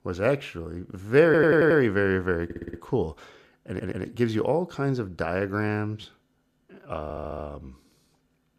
was actually very very very cool and it gives you all kinds of diagrams um,